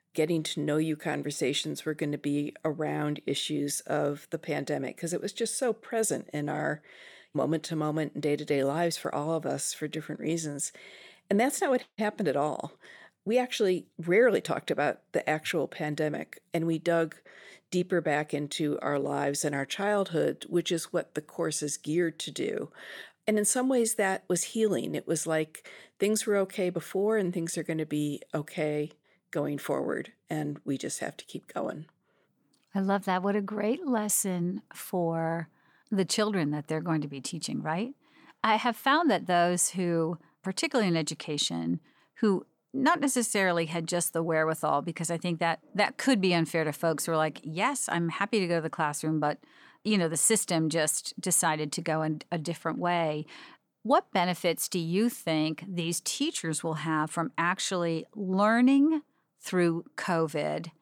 Getting to know you conversations were going to be around issues of the pandemic because it was just so present in our moment to moment and day to day lives for all of us for different reasons. And that's not what happened at all. We actually rarely talked about the actual pandemic and we dug deeper back into our lives and our childhood, which is what the course is geared to do. And in some ways, that was healing. It was like things were okay before and things are going to be okay going forward and we just have to keep going i love that what a great lesson for the children that they're going to be teaching right i have found that those who particularly in education who not necessarily had just the wherewithal because i think that that could be unfair to folks who are like yes i'm happy to go to the classroom but you know the system just decided to go in a different way what benefits do you think these teachers will have from actually learning through covid